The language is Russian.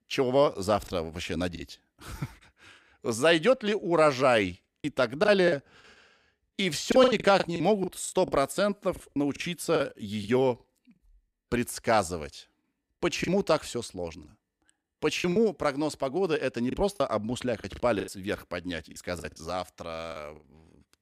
чего завтра вообще надеть. Зайдет ли урожай и так далее. И все никак не могут 100% научиться ее предсказывать. Почему так все сложно? Почему прогноз погоды это не просто обмуслякать палец вверх, поднять и сказать завтра